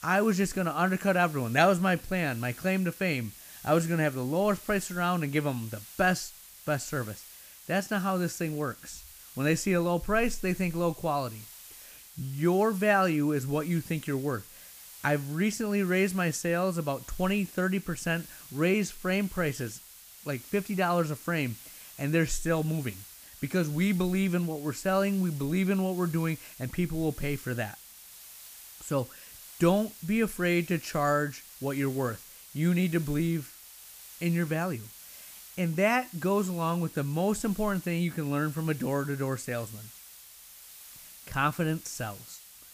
I was just going to undercut everyone. That was my plan, my claim to fame. I was going to have the lowest price around and give them the best, best service. That's not how this thing works. When they see a low price, they think low quality. Your value is what you think you're worth. I've recently raised my sales about 20, 30%, raised frame prices, like $50 a frame, and they're still moving because we believe in what we're selling, we believe in what we're doing, and people will pay for that. So don't be afraid to charge what you're worth. You need to believe in your value and that goes along with the most important thing you can learn from a door-to-door salesman confidence sells